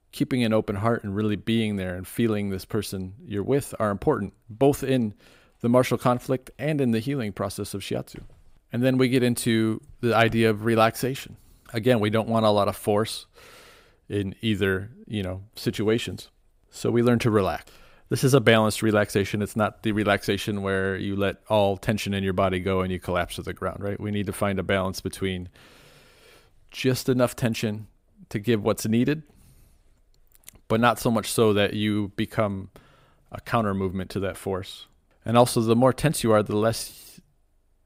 keeping an open heart and really being there and feeling this person you're with are important both in the martial conflict and in the healing process of shiatsu. And then we get into the idea of relaxation. Again, we don't want a lot of force in either, you know, situations. So we learn to relax. This is a balanced relaxation. It's not the relaxation where you let all tension in your body go and you collapse to the ground, right? We need to find a balance between just enough tension to give what's needed, but not so much so that you become a counter movement to that force. And also, the more tense you are, the less,